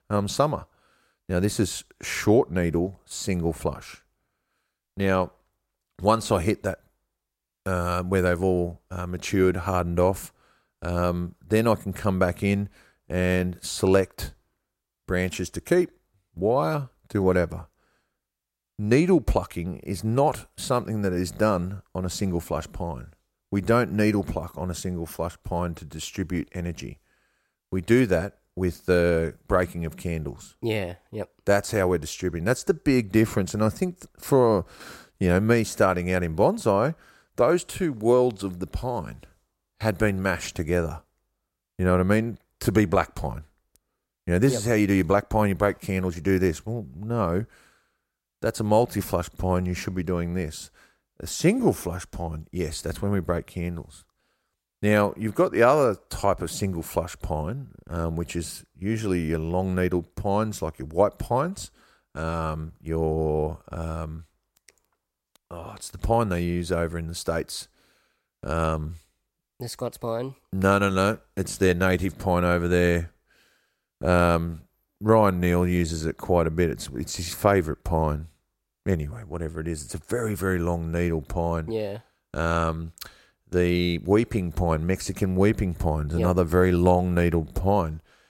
um, summer. Now this is short needle single flush. Now, once I hit that uh, where they've all uh, matured, hardened off, um, then I can come back in and select branches to keep, wire, do whatever. Needle plucking is not something that is done on a single flush pine. We don't needle pluck on a single flush pine to distribute energy. We do that with the breaking of candles. Yeah, yep. That's how we're distributing. That's the big difference and I think for you know me starting out in bonsai, those two worlds of the pine had been mashed together. You know what I mean? To be black pine. You know this yep. is how you do your black pine you break candles, you do this. Well, no. That's a multi-flush pine, you should be doing this. A single flush pine. Yes, that's when we break candles. Now, you've got the other type of single flush pine, um, which is usually your long needle pines, like your white pines. Um, your. Um, oh, it's the pine they use over in the States. Um, the Scots pine? No, no, no. It's their native pine over there. Um, Ryan Neal uses it quite a bit. It's, it's his favourite pine. Anyway, whatever it is, it's a very, very long needle pine. Yeah. Yeah. Um, the weeping pine mexican weeping pines another yep. very long needled pine